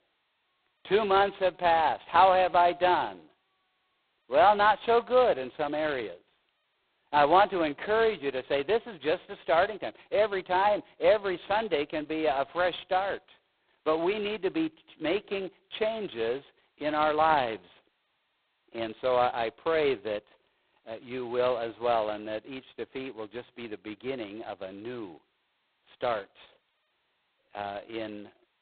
Two months have passed. How have I done? Well, not so good in some areas. I want to encourage you to say this is just a starting time. Every time, every Sunday can be a fresh start. But we need to be making changes in our lives. And so I pray that you will as well, and that each defeat will just be the beginning of a new. Starts uh, in